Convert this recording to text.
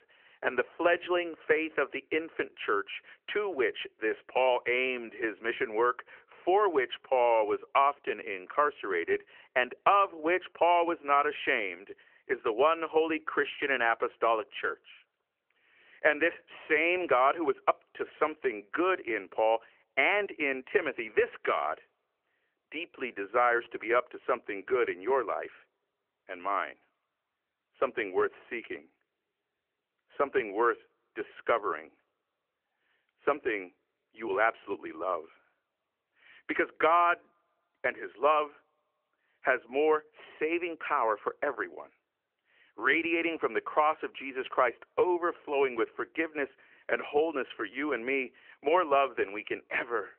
And the fledgling faith of the infant church to which this Paul aimed his mission work, for which Paul was often incarcerated, and of which Paul was not ashamed, is the one holy Christian and apostolic church. And this same God who was up to something good in Paul and in Timothy, this God, deeply desires to be up to something good in your life and mine, something worth seeking. Something worth discovering, something you will absolutely love. Because God and His love has more saving power for everyone, radiating from the cross of Jesus Christ, overflowing with forgiveness and wholeness for you and me, more love than we can ever